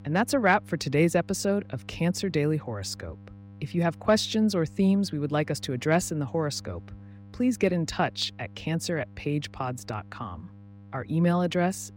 And that's a wrap for today's episode of Cancer Daily Horoscope. If you have questions or themes we would like us to address in the horoscope, please get in touch at cancer at pagepods.com. Our email address